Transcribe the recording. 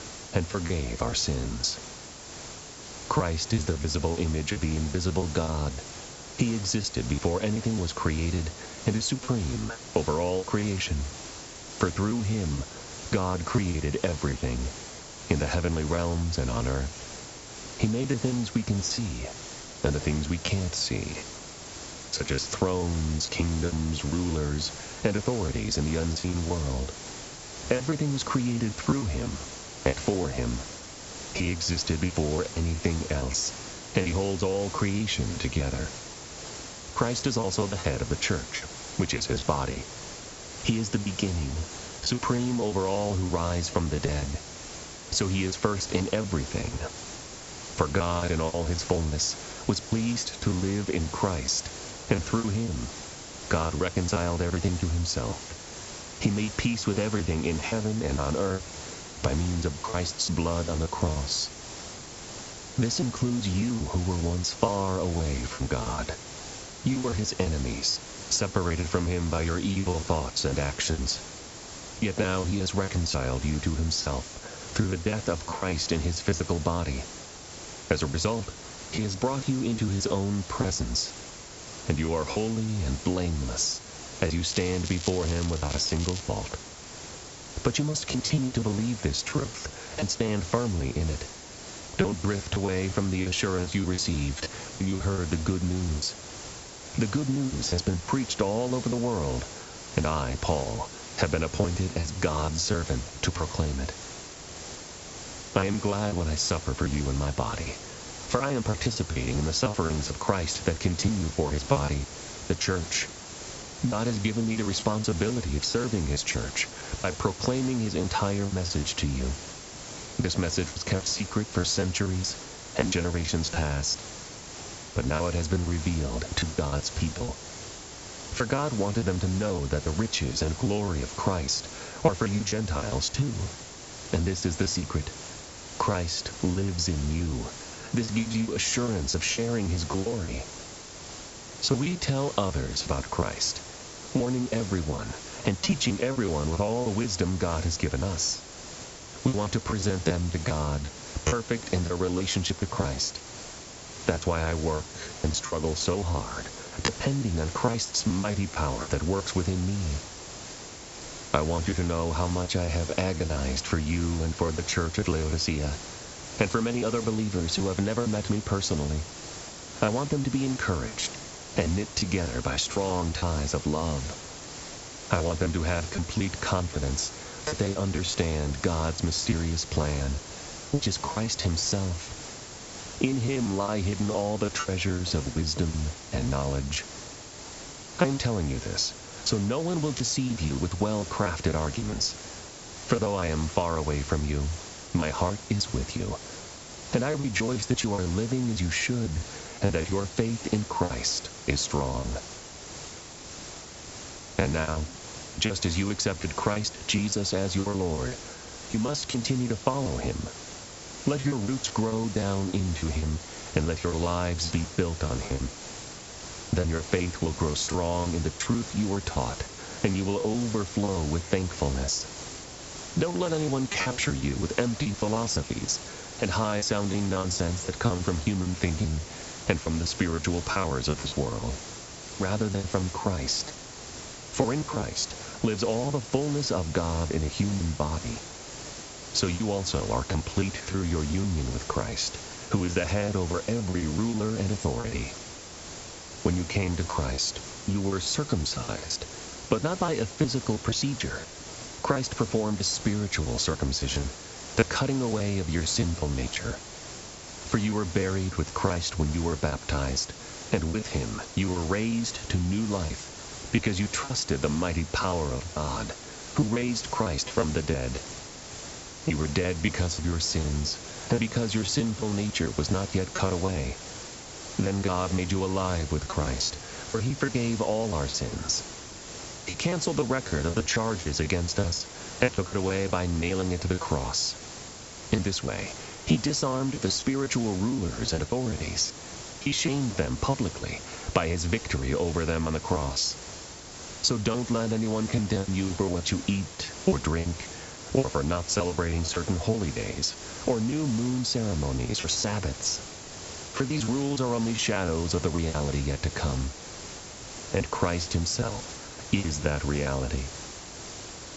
and forgave our sins. Christ is the visible image of the invisible God. He existed before anything was created and is supreme over all creation. For through him, God created everything, in the heavenly realms and on earth. He made the things we can see and the things we can't see, such as thrones, kingdoms, rulers, and authorities in the unseen world. Everything was created through him and for him. He existed before anything else, and He holds all creation together. Christ is also the head of the church, which is His body. He is the beginning, supreme over all who rise from the dead. So He is first in everything. For God, in all His fullness, was pleased to live in Christ, and through Him, God reconciled everything to Himself. He made peace with everything in heaven and on earth. By means of Christ's blood on the cross. This includes you who were once far away from God. You were his enemies, separated from him by your evil thoughts and actions. Yet now he has reconciled you to himself through the death of Christ in his physical body. As a result, he has brought you into his own presence, and you are holy and blameless as you stand before him without a single fault but you must continue to believe this truth and stand firmly in it don't drift away from the assurance you received when you heard the good news the good news has been preached all over the world and i paul have been appointed as god's servant to proclaim it. i am glad when i suffer for you in my body for i am participating in the sufferings of christ that continue for his body the church. God has given me the responsibility of serving His church by proclaiming His entire message to you. This message was kept secret for centuries and generations past, but now it has been revealed to God's people. For God wanted them to know that the riches and glory of Christ are for you Gentiles too. And this is the secret Christ lives in you. This gives you assurance of sharing His glory. So we tell others about Christ. Warning everyone and teaching everyone with all the wisdom God has given us. We want to present them to God, perfect in their relationship to Christ. That's why I work and struggle so hard, depending on Christ's mighty power that works within me. I want you to know how much I have agonized for you and for the church at Laodicea, and for many other believers who have never met me personally. I want them to be encouraged. And knit together by strong ties of love. I want them to have complete confidence that they understand God's mysterious plan, which is Christ Himself. In Him lie hidden all the treasures of wisdom and knowledge. I am telling you this so no one will deceive you with well crafted arguments. For though I am far away from you, my heart is with you, and I rejoice that you are living as you should. And that your faith in Christ is strong. And now, just as you accepted Christ Jesus as your Lord, you must continue to follow him. Let your roots grow down into him, and let your lives be built on him. Then your faith will grow strong in the truth you were taught, and you will overflow with thankfulness. Don't let anyone capture you with empty philosophies and high sounding nonsense that come from human thinking. And from the spiritual powers of this world, rather than from Christ. For in Christ lives all the fullness of God in a human body. So you also are complete through your union with Christ, who is the head over every ruler and authority. When you came to Christ, you were circumcised, but not by a physical procedure. Christ performed a spiritual circumcision, the cutting away of your sinful nature. For you were buried with Christ when you were baptized, and with him you were raised to new life, because you trusted the mighty power of God, who raised Christ from the dead. You were dead because of your sins, and because your sinful nature was not yet cut away. Then God made you alive with Christ, for he forgave all our sins. He cancelled the record of the charges against us, and took it away by nailing it to the cross. In this way, he disarmed the spiritual rulers and authorities. He shamed them publicly by his victory over them on the cross. So don't let anyone condemn you for what you eat or drink, or for not celebrating certain holy days, or new moon ceremonies, or Sabbaths. For these rules are only shadows of the reality yet to come. And Christ Himself is that reality.